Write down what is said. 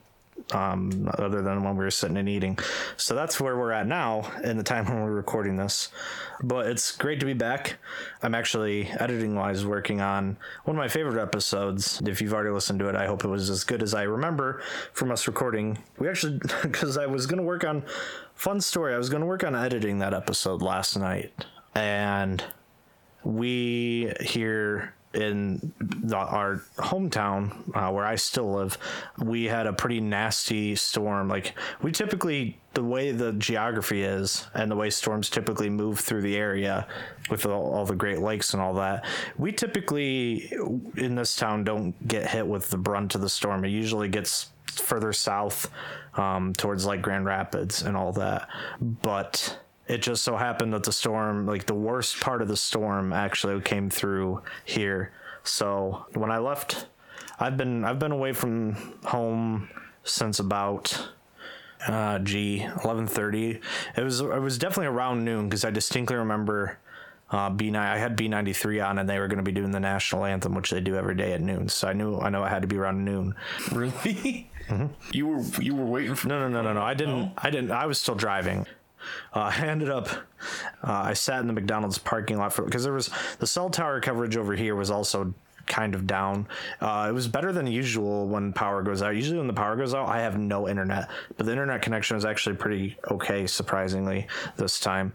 um, other than when we were sitting and eating. So, that's where we're at now in the time when we're recording this. But it's great to be back. I'm actually editing wise working on one of my favorite episodes. If you've already listened to it, I hope it was as good as I remember from us recording. We actually, because I was going to work on, fun story, I was going to work on editing that episode last night. And we here in the, our hometown uh, where I still live, we had a pretty nasty storm. Like we typically, the way the geography is and the way storms typically move through the area, with all the great lakes and all that, we typically in this town don't get hit with the brunt of the storm. It usually gets further south, um, towards like Grand Rapids and all that. But it just so happened that the storm, like the worst part of the storm, actually came through here. So when I left, I've been I've been away from home since about uh, gee eleven thirty. It was it was definitely around noon because I distinctly remember. Uh, B9. I had B93 on, and they were going to be doing the national anthem, which they do every day at noon. So I knew I know I had to be around noon. Really? mm-hmm. You were you were waiting for? No, no, no, me. No, no, no, I didn't. Oh. I didn't. I was still driving. Uh, I ended up. Uh, I sat in the McDonald's parking lot because there was the cell tower coverage over here was also kind of down. Uh, it was better than usual when power goes out. Usually when the power goes out, I have no internet. But the internet connection was actually pretty okay, surprisingly this time.